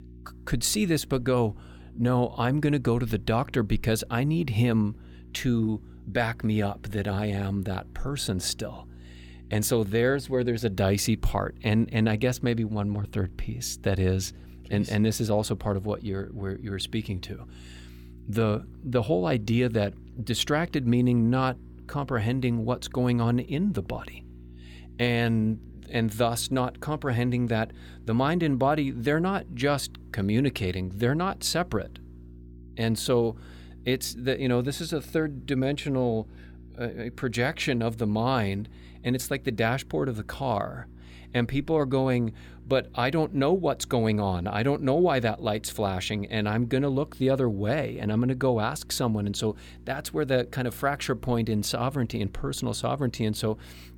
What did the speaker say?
could see this, but go, no, I'm going to go to the doctor because I need him to back me up that I am that person still and so there's where there's a dicey part and, and i guess maybe one more third piece that is and, and this is also part of what you're where you're speaking to the, the whole idea that distracted meaning not comprehending what's going on in the body and and thus not comprehending that the mind and body they're not just communicating they're not separate and so it's that you know this is a third dimensional uh, projection of the mind and it's like the dashboard of the car and people are going but i don't know what's going on i don't know why that light's flashing and i'm going to look the other way and i'm going to go ask someone and so that's where the kind of fracture point in sovereignty and personal sovereignty and so